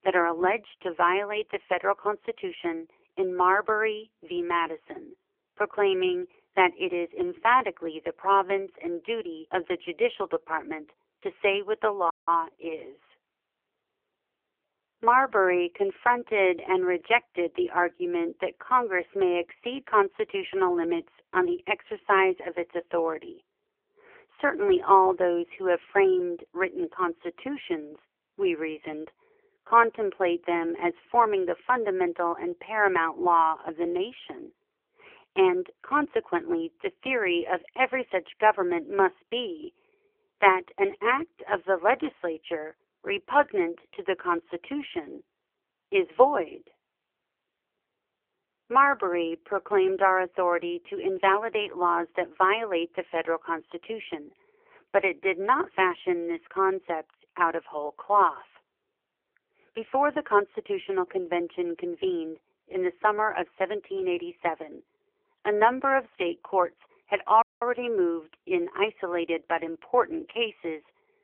that are alleged to violate the federal constitution in Marbury v. Madison, proclaiming that it is emphatically the province and duty of the Judicial Department to say what the law is. Marbury confronted and rejected the argument that Congress may exceed constitutional limits on the exercise of its authority. Certainly, all those who have framed written constitutions, we reasoned, contemplate them as forming the fundamental and paramount law of the nation, and consequently, the theory of every such government must be that an act of the legislature. Repugnant to the Constitution is void. Marbury proclaimed our authority to invalidate laws that violate the federal Constitution, but it did not fashion this concept out of whole cloth. Before the Constitutional Convention convened in the summer of 1787, a number of state courts had already moved in isolated but important cases